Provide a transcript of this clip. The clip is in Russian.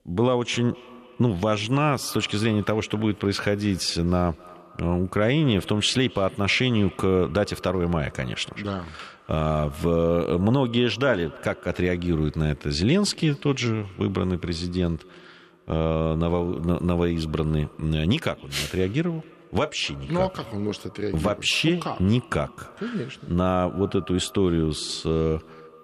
была очень. Ну, важна с точки зрения того, что будет происходить на Украине, в том числе и по отношению к дате 2 мая, конечно же. Да. В... Многие ждали, как отреагирует на это Зеленский, тот же выбранный президент, ново... новоизбранный. Никак он не отреагировал. Вообще никак. Ну, а как он может отреагировать? Вообще ну, как? никак. Конечно. На вот эту историю с